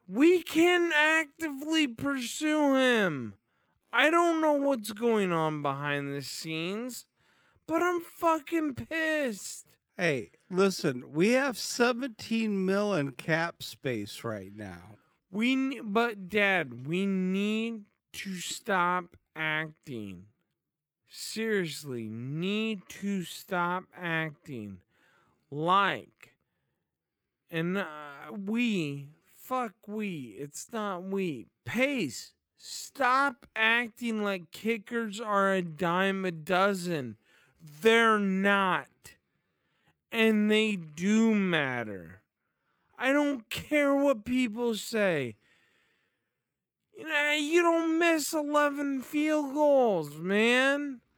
We can actively pursue him." I don't know what's going on behind the scenes. But I'm fucking pissed. Hey, listen, we have 17 mil in cap space right now. We But, Dad, we need to stop acting. Seriously, need to stop acting. Like, and uh, we, fuck we, it's not we. Pace, stop acting like kickers are a dime a dozen. They're not. And they do matter. I don't care what people say. You, know, you don't miss 11 field goals, man